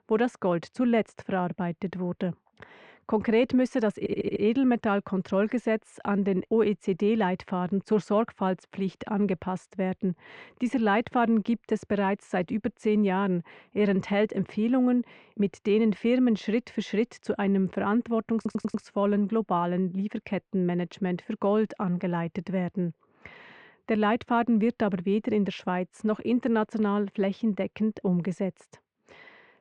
wo das Gold zuletzt verarbeitet wurde. Konkret müsse das Edelmetallkontrollgesetz an den OECD-Leitfaden zur Sorgfaltspflicht angepasst werden. Dieser Leitfaden gibt es bereits seit über zehn Jahren. Er enthält Empfehlungen, mit denen Firmen Schritt für Schritt zu einem verantwortungsvollen globalen Lieferkettenmanagement für Gold angeleitet werden. Der Leitfaden wird aber weder in der Schweiz noch international flächendeckend umgesetzt.